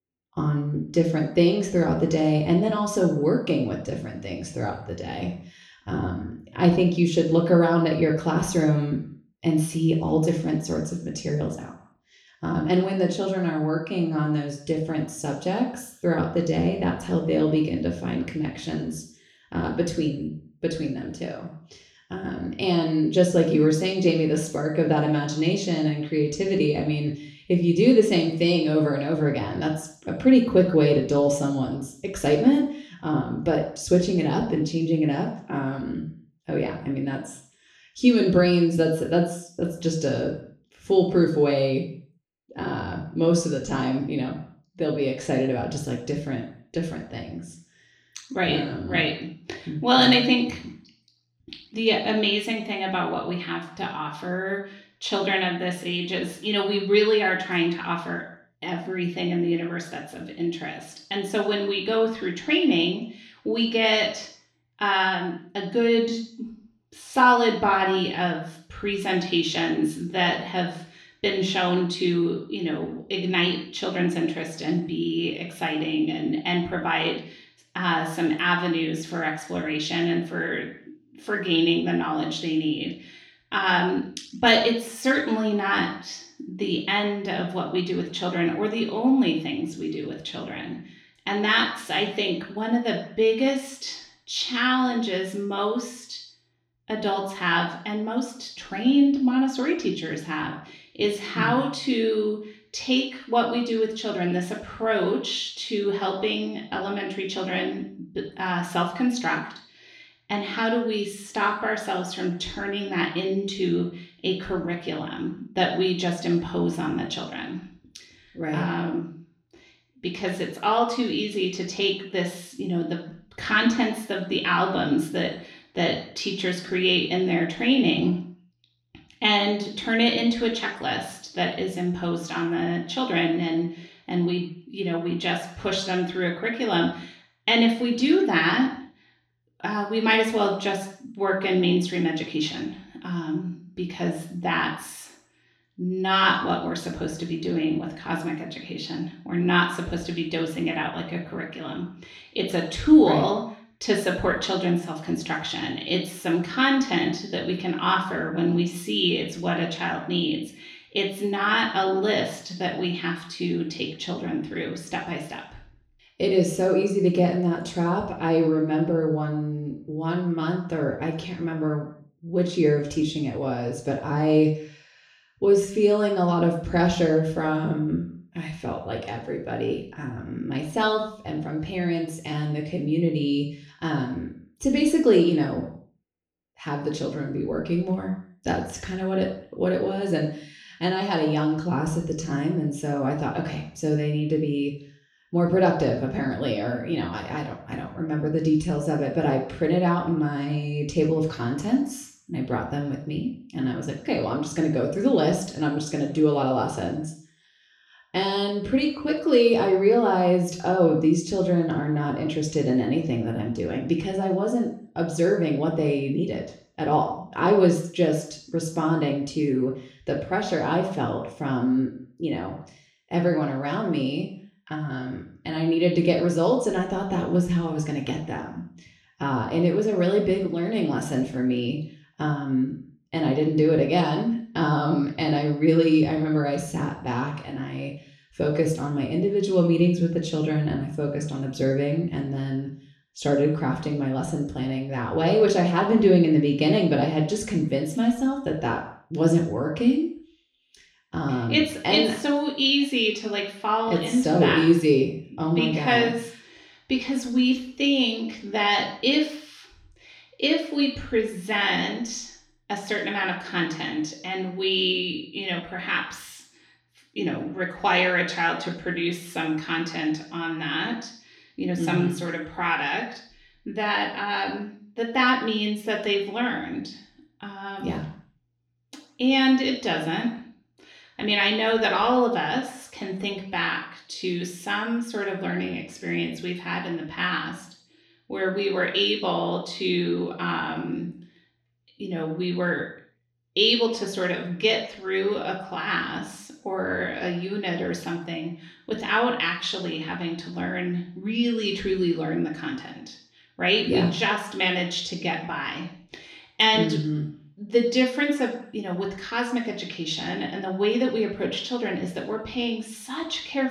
on different things throughout the day and then also working with different things throughout the day um, i think you should look around at your classroom and see all different sorts of materials out um, and when the children are working on those different subjects throughout the day that's how they'll begin to find connections uh, between between them too um and just like you were saying Jamie the spark of that imagination and creativity i mean if you do the same thing over and over again that's a pretty quick way to dull someone's excitement um but switching it up and changing it up um oh yeah i mean that's human brains that's that's that's just a foolproof way uh most of the time you know they'll be excited about just like different different things right um, right well and i think the amazing thing about what we have to offer children of this age is you know we really are trying to offer everything in the universe that's of interest and so when we go through training we get um, a good solid body of presentations that have been shown to you know ignite children's interest and be exciting and and provide uh, some avenues for exploration and for for gaining the knowledge they need. Um, but it's certainly not the end of what we do with children or the only things we do with children. And that's, I think, one of the biggest challenges most adults have and most trained Montessori teachers have is how mm. to take what we do with children, this approach to helping elementary children uh, self construct. And how do we stop ourselves from turning that into a curriculum that we just impose on the children? Right, um, because it's all too easy to take this, you know, the contents of the albums that that teachers create in their training, and turn it into a checklist that is imposed on the children, and and we, you know, we just push them through a curriculum, and if we do that. Uh, we might as well just work in mainstream education um, because that's not what we're supposed to be doing with cosmic education. We're not supposed to be dosing it out like a curriculum. It's a tool right. to support children's self construction. It's some content that we can offer when we see it's what a child needs. It's not a list that we have to take children through step by step it is so easy to get in that trap i remember one one month or i can't remember which year of teaching it was but i was feeling a lot of pressure from i felt like everybody um, myself and from parents and the community um, to basically you know have the children be working more that's kind of what it what it was and and i had a young class at the time and so i thought okay so they need to be more productive apparently or you know I, I don't i don't remember the details of it but i printed out my table of contents and i brought them with me and i was like okay well i'm just going to go through the list and i'm just going to do a lot of lessons and pretty quickly i realized oh these children are not interested in anything that i'm doing because i wasn't observing what they needed at all i was just responding to the pressure i felt from you know everyone around me um and i needed to get results and i thought that was how i was going to get them uh and it was a really big learning lesson for me um and i didn't do it again um and i really i remember i sat back and i focused on my individual meetings with the children and i focused on observing and then started crafting my lesson planning that way which i had been doing in the beginning but i had just convinced myself that that wasn't working um, it's it's so easy to like fall it's into so that. So easy, oh my because, god! Because because we think that if if we present a certain amount of content and we you know perhaps you know require a child to produce some content on that you know some mm-hmm. sort of product that um, that that means that they've learned um, yeah and it doesn't. I mean, I know that all of us can think back to some sort of learning experience we've had in the past where we were able to, um, you know, we were able to sort of get through a class or a unit or something without actually having to learn, really truly learn the content, right? Yeah. We just managed to get by. And, mm-hmm the difference of you know with cosmic education and the way that we approach children is that we're paying such